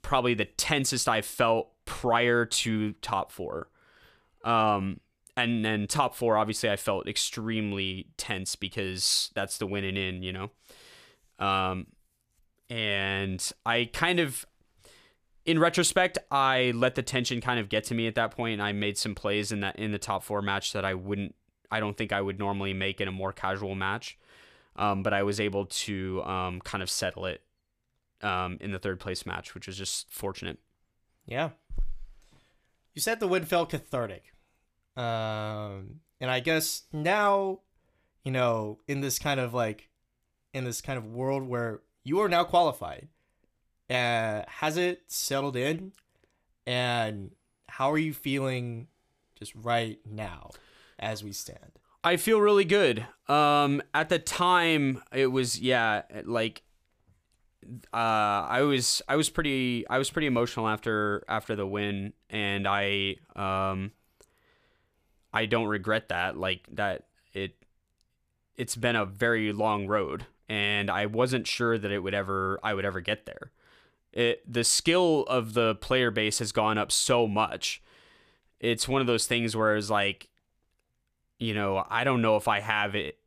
probably the tensest I felt prior to top four. Um And then top four, obviously, I felt extremely tense because that's the win and in, you know um and i kind of in retrospect i let the tension kind of get to me at that point and i made some plays in that in the top 4 match that i wouldn't i don't think i would normally make in a more casual match um but i was able to um kind of settle it um in the third place match which was just fortunate yeah you said the wind fell cathartic um and i guess now you know in this kind of like in this kind of world where you are now qualified, uh, has it settled in, and how are you feeling, just right now, as we stand? I feel really good. Um, at the time it was, yeah, like, uh, I was, I was pretty, I was pretty emotional after after the win, and I, um, I don't regret that. Like that, it, it's been a very long road. And I wasn't sure that it would ever, I would ever get there. It, the skill of the player base has gone up so much, it's one of those things where it's like, you know, I don't know if I have it,